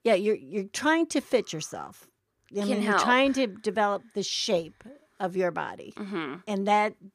yeah, you're you're trying to fit yourself. Can mean, you're help. trying to develop the shape. Of your body. Mm-hmm. And that,